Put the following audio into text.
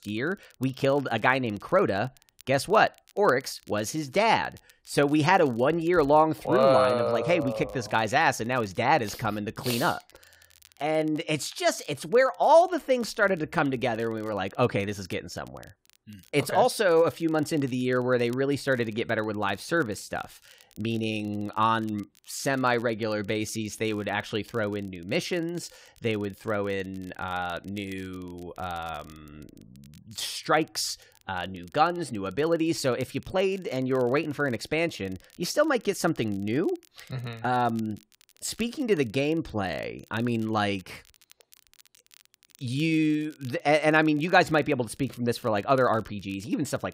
year we killed a guy named crota guess what Oryx was his dad. So we had a one year long through Whoa. line of like, hey, we kicked this guy's ass and now his dad is coming to clean up. And it's just, it's where all the things started to come together and we were like, okay, this is getting somewhere. It's okay. also a few months into the year where they really started to get better with live service stuff, meaning on semi regular basis, they would actually throw in new missions, they would throw in uh, new. Um, strikes uh new guns new abilities so if you played and you were waiting for an expansion you still might get something new mm-hmm. um speaking to the gameplay i mean like you th- and i mean you guys might be able to speak from this for like other rpgs even stuff